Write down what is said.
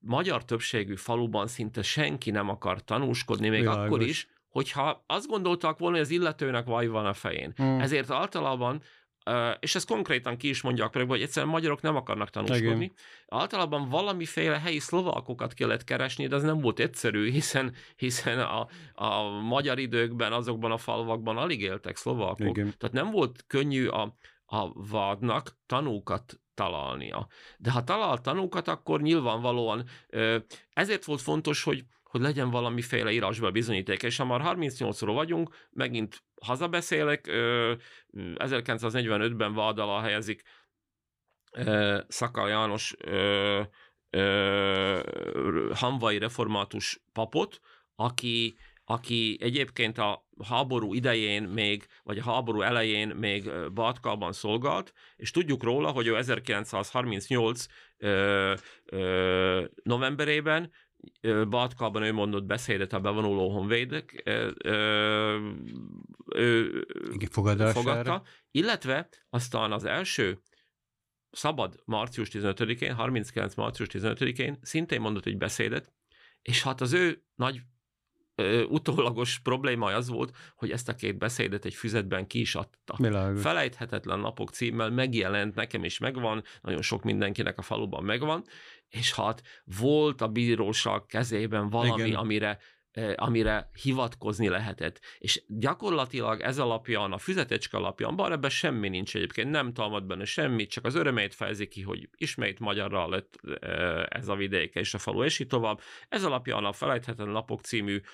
magyar többségű faluban szinte senki nem akar tanúskodni, még Jó, akkor éves. is, hogyha azt gondolták volna, hogy az illetőnek vaj van a fején. Hmm. Ezért általában, és ez konkrétan ki is mondják, hogy egyszerűen magyarok nem akarnak tanúskodni, általában valamiféle helyi szlovákokat kellett keresni, de az nem volt egyszerű, hiszen hiszen a, a magyar időkben, azokban a falvakban alig éltek szlovákok. Igen. Tehát nem volt könnyű a, a vadnak tanúkat találnia. De ha talált tanúkat, akkor nyilvánvalóan ezért volt fontos, hogy hogy legyen valamiféle írásban bizonyíték. És ha már 38-ról vagyunk, megint hazabeszélek, 1945-ben Vádala helyezik Szakály János hanvai református papot, aki, aki egyébként a háború idején még, vagy a háború elején még Bátkában szolgált, és tudjuk róla, hogy ő 1938 novemberében Batkában ő mondott beszédet a bevonuló honvédek, ő Fogadás fogadta, félre. illetve aztán az első szabad március 15-én, 39. március 15-én szintén mondott egy beszédet, és hát az ő nagy utólagos probléma az volt, hogy ezt a két beszédet egy füzetben ki is adta. Milagos. Felejthetetlen napok címmel megjelent, nekem is megvan, nagyon sok mindenkinek a faluban megvan, és hát volt a bíróság kezében valami, Igen. amire amire hivatkozni lehetett. És gyakorlatilag ez alapján, a füzetecske alapján, bár ebben semmi nincs egyébként, nem talmad benne semmit, csak az örömeit fejezi ki, hogy ismét magyarra lett ez a vidéke és a falu, és így tovább. Ez alapján, a felejthetetlen napok című